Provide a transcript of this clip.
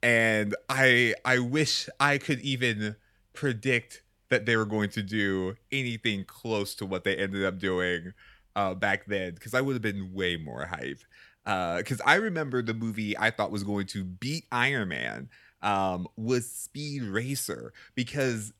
And I I wish I could even predict that they were going to do anything close to what they ended up doing uh, back then because I would have been way more hype. Because uh, I remember the movie I thought was going to beat Iron Man um was speed racer because